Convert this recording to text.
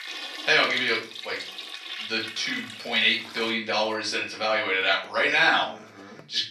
hey, I'll give you like, The $2.8 billion that it's evaluated at right now. Mm -hmm. Just